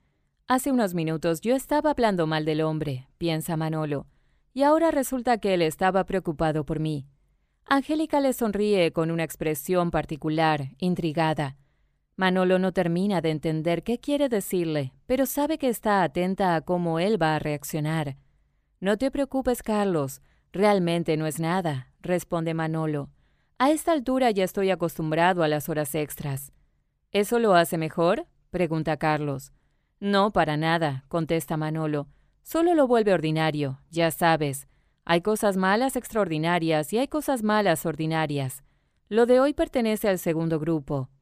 Hace unos minutos yo estaba hablando mal del hombre, piensa Manolo, y ahora resulta que él estaba preocupado por mí. Angélica le sonríe con una expresión particular, intrigada. Manolo no termina de entender qué quiere decirle, pero sabe que está atenta a cómo él va a reaccionar. No te preocupes, Carlos. Realmente no es nada, responde Manolo. A esta altura ya estoy acostumbrado a las horas extras. ¿Eso lo hace mejor? pregunta Carlos. No, para nada, contesta Manolo. Solo lo vuelve ordinario, ya sabes. Hay cosas malas extraordinarias y hay cosas malas ordinarias. Lo de hoy pertenece al segundo grupo.